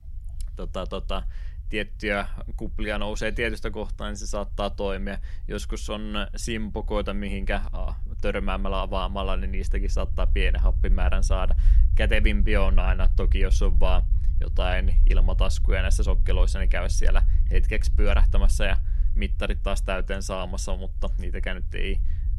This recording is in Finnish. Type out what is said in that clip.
tota, tota, tiettyjä kuplia nousee tietystä kohtaa, niin se saattaa toimia. Joskus on simpokoita mihinkä a, törmäämällä avaamalla, niin niistäkin saattaa pienen happimäärän saada. Kätevimpi on aina toki, jos on vaan jotain ilmataskuja näissä sokkeloissa, niin käy siellä hetkeksi pyörähtämässä ja mittarit taas täyteen saamassa, mutta niitäkään nyt ei